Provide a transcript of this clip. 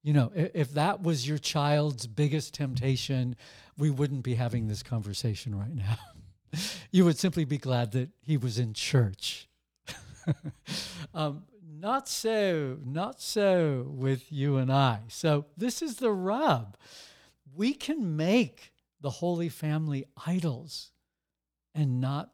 You know, if that was your child's biggest temptation, we wouldn't be having this conversation right now. you would simply be glad that he was in church. um, not so, not so with you and I. So, this is the rub. We can make the Holy Family idols and not